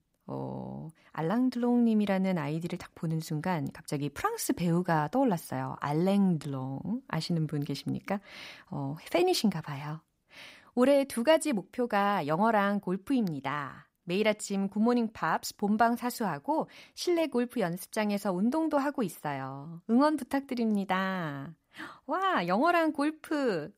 어, 알랭 드롱 님이라는 아이디를 딱 보는 순간 갑자기 프랑스 배우가 떠올랐어요. 알랭 드롱 아시는 분 계십니까? 어, 팬이신가봐요. 올해 두 가지 목표가 영어랑 골프입니다. 매일 아침 구모닝 팝스 본방 사수하고 실내 골프 연습장에서 운동도 하고 있어요. 응원 부탁드립니다. 와, 영어랑 골프